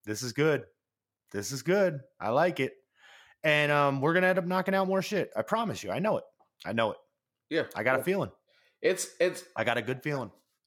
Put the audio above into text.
this is good this is good i like it and um, we're gonna end up knocking out more shit. I promise you. I know it. I know it. Yeah, I got well, a feeling. It's it's. I got a good feeling.